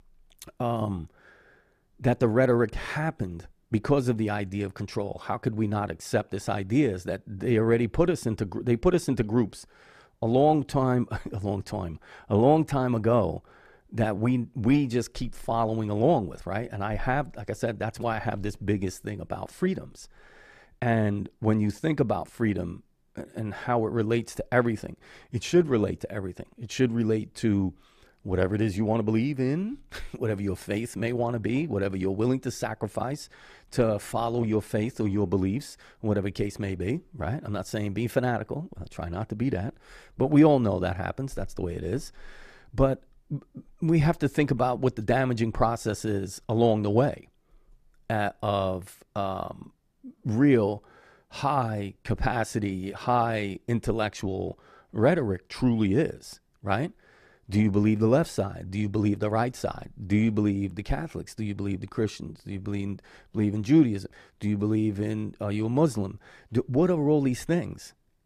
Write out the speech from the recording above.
um, that the rhetoric happened because of the idea of control? How could we not accept this idea is that they already put us into gr- they put us into groups, a long time, a long time, a long time ago, that we, we just keep following along with, right? And I have, like I said, that's why I have this biggest thing about freedoms, and when you think about freedom. And how it relates to everything, it should relate to everything. It should relate to whatever it is you want to believe in, whatever your faith may want to be, whatever you're willing to sacrifice to follow your faith or your beliefs, whatever the case may be. Right? I'm not saying be fanatical. I try not to be that, but we all know that happens. That's the way it is. But we have to think about what the damaging process is along the way at, of um, real high capacity high intellectual rhetoric truly is right do you believe the left side do you believe the right side do you believe the catholics do you believe the christians do you believe in, believe in judaism do you believe in are you a muslim do, what are all these things